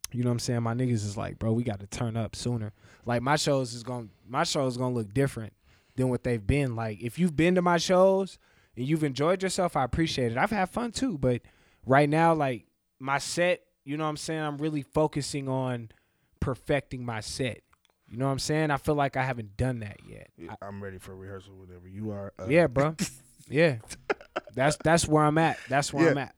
you know what I'm saying, my niggas is like, "Bro, we got to turn up sooner." Like my shows is going my shows is going to look different than what they've been. Like if you've been to my shows and you've enjoyed yourself, I appreciate it. I've had fun too, but right now like my set, you know what I'm saying, I'm really focusing on perfecting my set. You know what I'm saying? I feel like I haven't done that yet. Yeah, I, I'm ready for a rehearsal, whatever you are. Uh, yeah, bro. yeah, that's that's where I'm at. That's where yeah. I'm at.